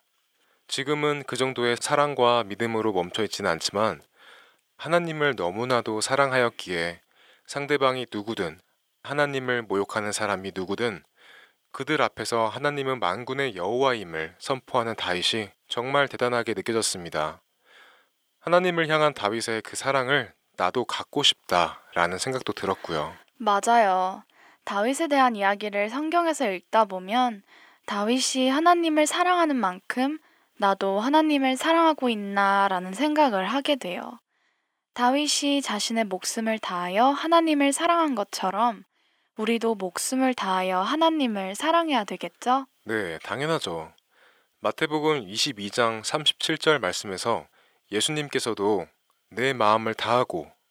지금은 그 정도의 사랑과 믿음으로 멈춰 있지는 않지만 하나님을 너무나도 사랑하였기에 상대방이 누구든 하나님을 모욕하는 사람이 누구든 그들 앞에서 하나님은 만군의 여호와임을 선포하는 다윗이 정말 대단하게 느껴졌습니다. 하나님을 향한 다윗의 그 사랑을 나도 갖고 싶다 라는 생각도 들었고요. 맞아요. 다윗에 대한 이야기를 성경에서 읽다 보면 다윗이 하나님을 사랑하는 만큼 나도 하나님을 사랑하고 있나 라는 생각을 하게 돼요. 다윗이 자신의 목숨을 다하여 하나님을 사랑한 것처럼 우리도 목숨을 다하여 하나님을 사랑해야 되겠죠? 네, 당연하죠. 마태복음 22장 37절 말씀에서 예수님께서도 내 마음을 다하고